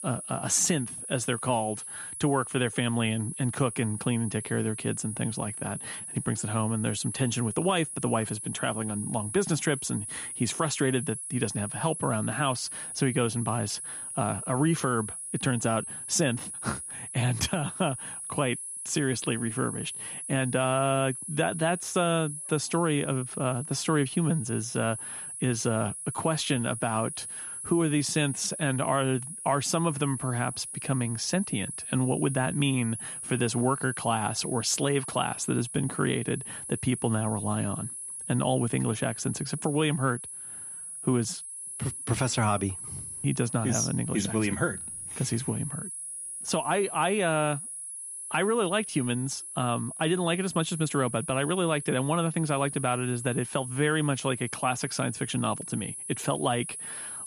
a synth as they're called to work for their family and, and cook and clean and take care of their kids and things like that and he brings it home and there's some tension with the wife but the wife has been traveling on long business trips and he's frustrated that he doesn't have help around the house so he goes and buys uh, a refurb it turns out synth and uh, quite seriously refurbished and uh that that's uh the story of uh the story of humans is uh is uh, a question about who are these synths and are are some of them perhaps becoming sentient and what would that mean for this worker class or slave class that has been created that people now rely on and all with english accents except for william hurt who is pr- professor hobby he does not he's, have an english He's william accent hurt because he's william hurt so i i uh I really liked Humans. Um, I didn't like it as much as Mr. Robot, but I really liked it. And one of the things I liked about it is that it felt very much like a classic science fiction novel to me. It felt like.